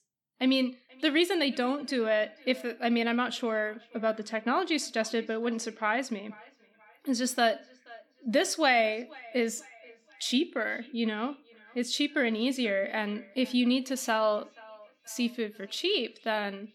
I mean, the reason they don't do it, if, I mean, I'm not sure about the technology suggested, but it wouldn't surprise me. It's just that this way is cheaper, you know? it's cheaper and easier and if you need to sell seafood for cheap then